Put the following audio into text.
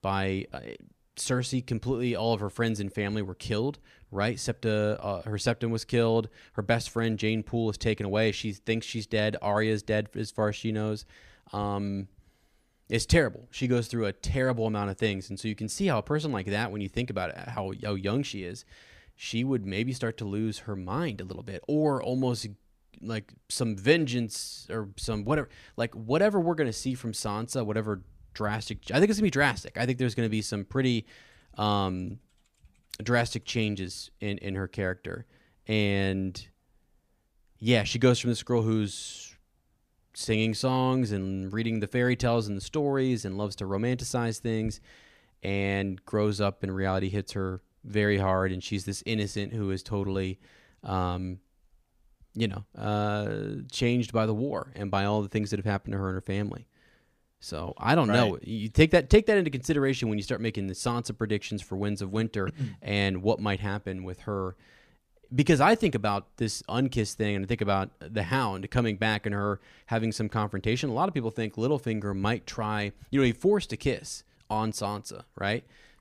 by Cersei completely. All of her friends and family were killed, right? Septa uh, Her septum was killed. Her best friend, Jane Poole, is taken away. She thinks she's dead. is dead, as far as she knows. Um, it's terrible. She goes through a terrible amount of things. And so you can see how a person like that, when you think about it, how, how young she is, she would maybe start to lose her mind a little bit or almost like some vengeance or some whatever like whatever we're going to see from sansa whatever drastic i think it's going to be drastic i think there's going to be some pretty um drastic changes in in her character and yeah she goes from this girl who's singing songs and reading the fairy tales and the stories and loves to romanticize things and grows up and reality hits her very hard and she's this innocent who is totally um you know, uh, changed by the war and by all the things that have happened to her and her family. So I don't right. know. You take that take that into consideration when you start making the Sansa predictions for Winds of Winter and what might happen with her. Because I think about this unkissed thing, and I think about the hound coming back and her having some confrontation. A lot of people think Littlefinger might try. You know, he forced a kiss on Sansa, right? So right.